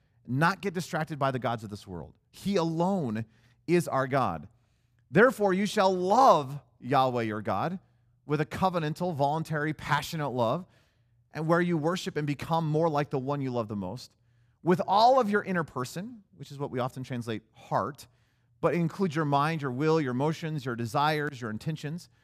not get distracted by the gods of this world. He alone. Is our God. Therefore you shall love Yahweh your God with a covenantal, voluntary, passionate love, and where you worship and become more like the one you love the most, with all of your inner person, which is what we often translate heart, but include your mind, your will, your emotions, your desires, your intentions,